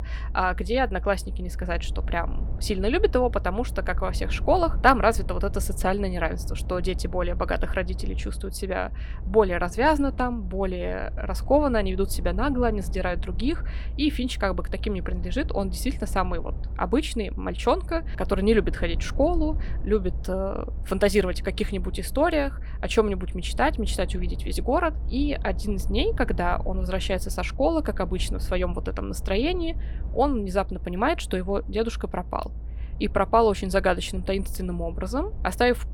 где одноклассники, не сказать, что прям сильно любят его, потому что как во всех школах там развито вот это социальное неравенство, что дети более богатых родителей чувствуют себя более развязно, там более раскованно, они ведут себя нагло, они задирают других. И Финч как бы к таким не принадлежит, он действительно самый вот обычный мальчонка, который не любит ходить в школу, любит э, фантазировать о каких-нибудь историях, о чем-нибудь мечтать, мечтать увидеть весь город. И один из дней, когда он возвращается со школы, как обычно в своем вот этом настроении, он внезапно понимает, что его дедушка пропал и пропала очень загадочным таинственным образом, оставив